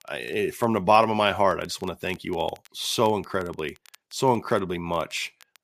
From the bottom of my heart, I just want to thank you all so incredibly, so incredibly much,